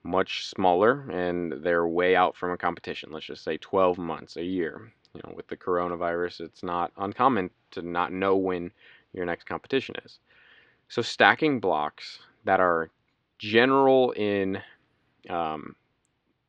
much smaller and they're way out from a competition. Let's just say twelve months a year. You know, with the coronavirus, it's not uncommon to not know when your next competition is. So stacking blocks that are general in, um,